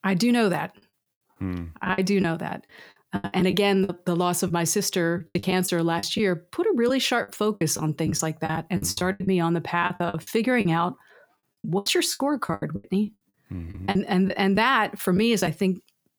i do know that mm. i do know that uh, and again the, the loss of my sister to cancer last year put a really sharp focus on things like that and mm-hmm. started me on the path of figuring out what's your scorecard whitney mm-hmm. and, and and that for me is i think